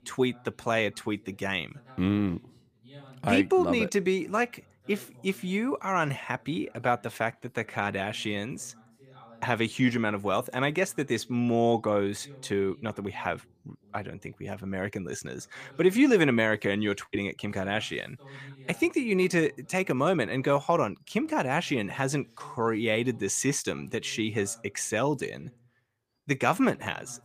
tweet the player, tweet the game. Mm. People I love need it. to be like if if you are unhappy about the fact that the Kardashians, have a huge amount of wealth. And I guess that this more goes to not that we have, I don't think we have American listeners, but if you live in America and you're tweeting at Kim Kardashian, I think that you need to take a moment and go, hold on, Kim Kardashian hasn't created the system that she has excelled in. The government has.